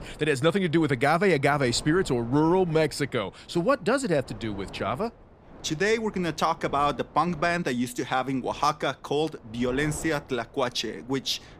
that has nothing to do with agave, agave spirits, or rural Mexico. So, what does it have to do with Chava? Today we're going to talk about the punk band I used to have in Oaxaca called Violencia Tlacuache, which